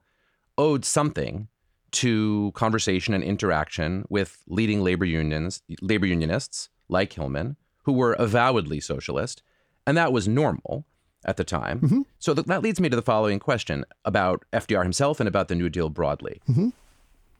owed something to conversation and interaction with leading labor unions, labor unionists like Hillman, who were avowedly socialist, and that was normal at the time. Mm-hmm. So th- that leads me to the following question about FDR himself and about the New Deal broadly. Mm-hmm.